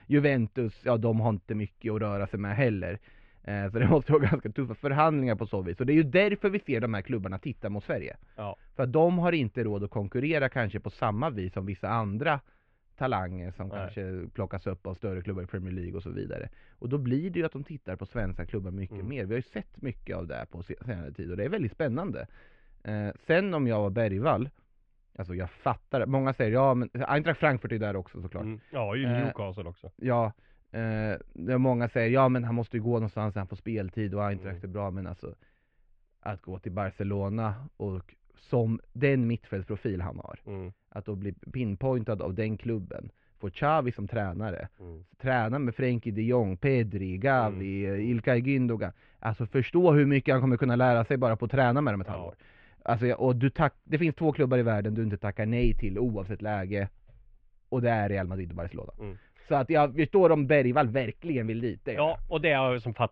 Juventus, ja de har inte mycket att röra sig med heller eh, Så det måste vara ganska tuffa förhandlingar på så vis Så det är ju därför vi ser de här klubbarna titta mot Sverige ja. För att de har inte råd att konkurrera kanske på samma vis som vissa andra Talanger som Nej. kanske plockas upp av större klubbar i Premier League och så vidare Och då blir det ju att de tittar på svenska klubbar mycket mm. mer Vi har ju sett mycket av det här på senare tid och det är väldigt spännande eh, Sen om jag var Bergvall Alltså jag fattar, många säger ja men, Eintracht Frankfurt är där också såklart mm. Ja, i Newcastle också eh, Ja, eh, där många säger ja men han måste ju gå någonstans, Sen han får speltid och Eintracht mm. är bra men alltså Att gå till Barcelona och som den mittfältsprofil han har, mm. att då bli pinpointad av den klubben, få Xavi som tränare, mm. Så träna med Frenkie de Jong, Pedri, Gavi, mm. Ilkay Gundogan. Alltså förstå hur mycket han kommer kunna lära sig bara på att träna med dem ett halvår ja. alltså, och du tack... det finns två klubbar i världen du inte tackar nej till oavsett läge, och det är El Madrid och låda så att jag förstår om Bergvall verkligen vill dit. Det. Ja, och det har som